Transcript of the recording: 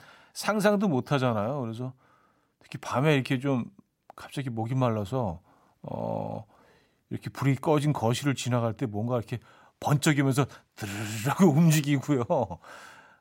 상상도 못 하잖아요. 그래서 특히 밤에 이렇게 좀 갑자기 목이 말라서, 어, 이렇게 불이 꺼진 거실을 지나갈 때 뭔가 이렇게 번쩍이면서 드르르르 하고 움직이고요.